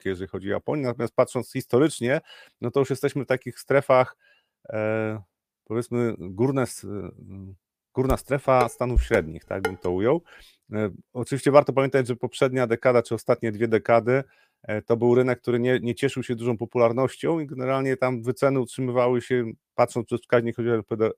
jeżeli chodzi o Japonię, natomiast patrząc historycznie, no to już jesteśmy w takich strefach e, powiedzmy górne, e, górna strefa stanów średnich, tak bym to ujął. E, oczywiście warto pamiętać, że poprzednia dekada, czy ostatnie dwie dekady, e, to był rynek, który nie, nie cieszył się dużą popularnością, i generalnie tam wyceny utrzymywały się, patrząc przez przykaźni, chodzi o